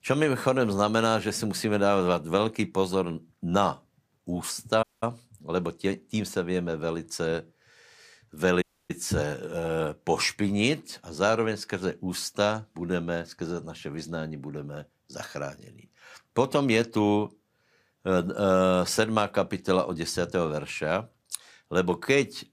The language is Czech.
Co mi chodem znamená, že si musíme dávat velký pozor na ústa, lebo tím se víme velice, velice uh, pošpinit a zároveň skrze ústa budeme, skrze naše vyznání budeme zachránení. Potom je tu sedmá kapitola od 10. verša, lebo keď